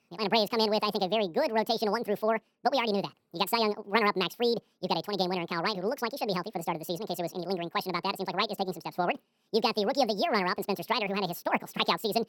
The Atlanta Braves come in with, I think, a very good rotation one through four, but we already knew that. You got Cy Young runner up Max Freed. You've got a 20 game winner in Kyle Wright, who looks like he should be healthy for the start of the season. In case there was any lingering question about that, it seems like Wright is taking some steps forward. You've got the rookie of the year runner up in Spencer Strider, who had a historical strikeout season